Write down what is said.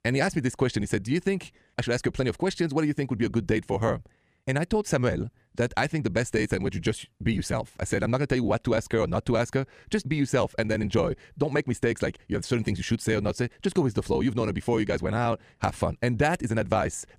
and he asked me this question he said do you think I should ask her plenty of questions. What do you think would be a good date for her? And I told Samuel that I think the best dates and would you just be yourself? I said, I'm not gonna tell you what to ask her or not to ask her. Just be yourself and then enjoy. Don't make mistakes like you have certain things you should say or not say. Just go with the flow. You've known her before you guys went out. Have fun. And that is an advice